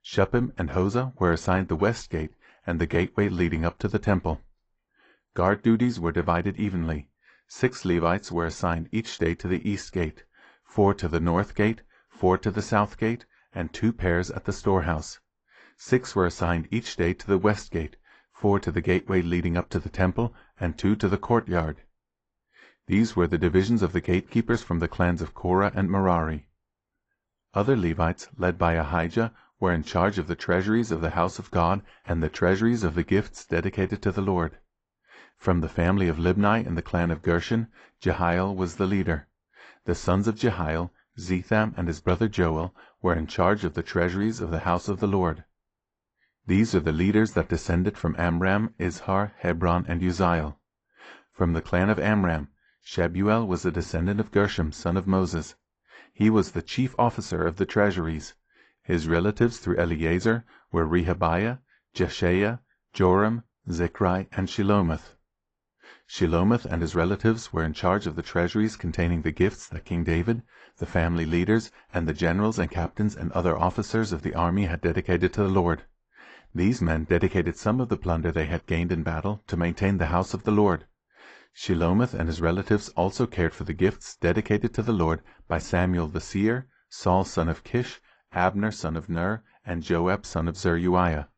Shephim and Hosea were assigned the west gate and the gateway leading up to the temple guard duties were divided evenly six levites were assigned each day to the east gate four to the north gate four to the south gate and two pairs at the storehouse six were assigned each day to the west gate four to the gateway leading up to the temple, and two to the courtyard. These were the divisions of the gatekeepers from the clans of Korah and Merari. Other Levites, led by Ahijah, were in charge of the treasuries of the house of God and the treasuries of the gifts dedicated to the Lord. From the family of Libni and the clan of Gershon, Jehiel was the leader. The sons of Jehiel, Zetham and his brother Joel, were in charge of the treasuries of the house of the Lord. These are the leaders that descended from Amram, Izhar, Hebron, and Uziel. From the clan of Amram, Shebuel was a descendant of Gershom, son of Moses. He was the chief officer of the treasuries. His relatives through Eleazar were Rehabiah, Jeshaiah, Joram, Zichri, and Shilomoth. Shilomoth and his relatives were in charge of the treasuries containing the gifts that King David, the family leaders, and the generals and captains and other officers of the army had dedicated to the Lord. These men dedicated some of the plunder they had gained in battle to maintain the house of the Lord. Shilomath and his relatives also cared for the gifts dedicated to the Lord by Samuel the seer, Saul son of Kish, Abner son of Ner, and Joab son of Zeruiah.